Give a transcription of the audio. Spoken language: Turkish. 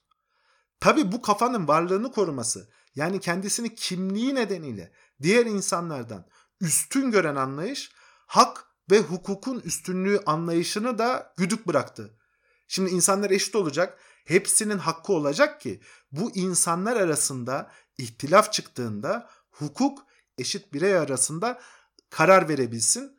Tabii bu kafanın varlığını koruması yani kendisini kimliği nedeniyle diğer insanlardan üstün gören anlayış hak ve hukukun üstünlüğü anlayışını da güdük bıraktı. Şimdi insanlar eşit olacak, hepsinin hakkı olacak ki bu insanlar arasında ihtilaf çıktığında hukuk eşit birey arasında karar verebilsin.